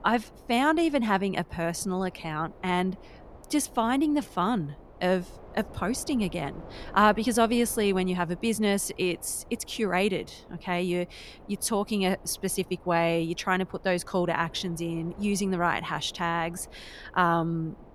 I've found even having a personal account and just finding the fun of. Of posting again, uh, because obviously when you have a business, it's it's curated. Okay, you you're talking a specific way. You're trying to put those call to actions in using the right hashtags. Um,